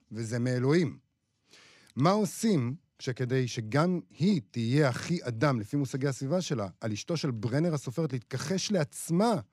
וזה מאלוהים? מה עושים... שכדי שגם היא תהיה הכי אדם לפי מושגי הסביבה שלה, על אשתו של ברנר הסופרת להתכחש לעצמה,